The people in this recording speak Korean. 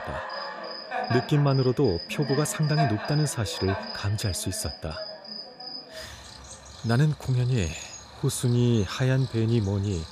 느낌만으로도 표고가 상당히 높다는 사실을 감지할 수 있었다. 나는 공연히 호순이 하얀 벤니뭐니